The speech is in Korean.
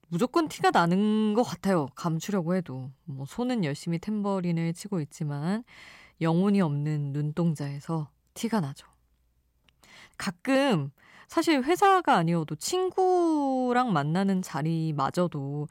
무조건 티가 나는 것 같아요. 감추려고 해도. 뭐, 손은 열심히 템버린을 치고 있지만, 영혼이 없는 눈동자에서 티가 나죠. 가끔, 사실 회사가 아니어도 친구랑 만나는 자리마저도,